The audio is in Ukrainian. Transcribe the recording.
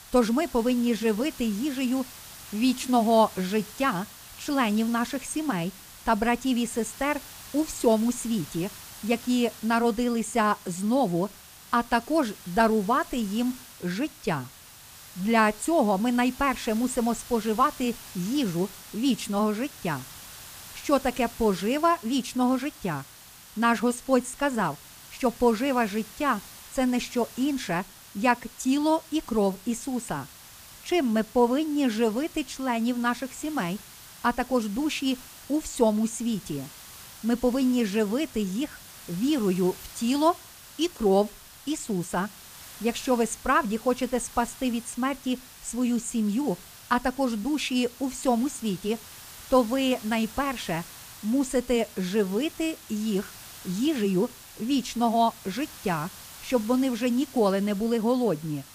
Тож ми повинні живити їжею вічного життя членів наших сімей та братів і сестер у всьому світі, які народилися знову, а також дарувати їм життя. Для цього ми найперше мусимо споживати їжу вічного життя. Що таке пожива вічного життя? Наш Господь сказав, що пожива життя це не що інше. Як тіло і кров Ісуса, чим ми повинні живити членів наших сімей, а також душі у всьому світі? Ми повинні живити їх вірою в тіло і кров Ісуса. Якщо ви справді хочете спасти від смерті свою сім'ю, а також душі у всьому світі, то ви найперше мусите живити їх їжею вічного життя. Щоб вони вже ніколи не були голодні,